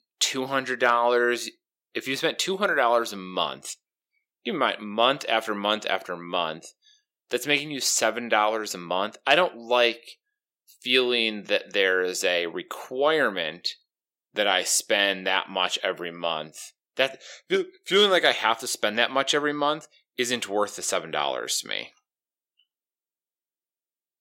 $200, if you spent $200 a month, you might month after month after month that's making you $7 a month i don't like feeling that there is a requirement that i spend that much every month that feeling like i have to spend that much every month isn't worth the $7 to me